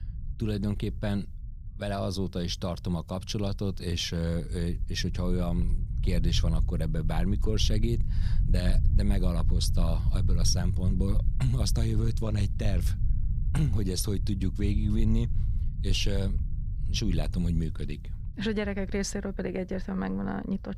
Tulajdonképpen vele azóta is tartom a kapcsolatot, és, és, hogyha olyan kérdés van, akkor ebbe bármikor segít, de, de megalapozta ebből a szempontból azt a jövőt, van egy terv, hogy ezt hogy tudjuk végigvinni, és, és úgy látom, hogy működik. És a gyerekek részéről pedig egyértelműen megvan a